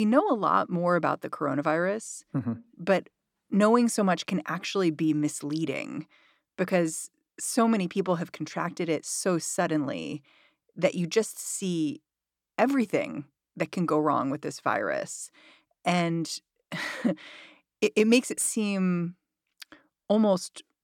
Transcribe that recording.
know a lot more about the coronavirus, mm-hmm. but knowing so much can actually be misleading because so many people have contracted it so suddenly that you just see everything that can go wrong with this virus. And It makes it seem almost